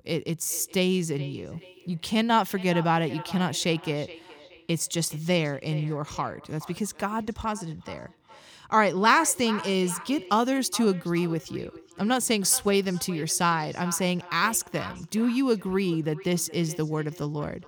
it, it stays in you you cannot forget about it you cannot shake it it's just there in your heart. That's because God deposited there. All right, last thing is get others to agree with you. I'm not saying sway them to your side. I'm saying ask them, do you agree that this is the word of the Lord?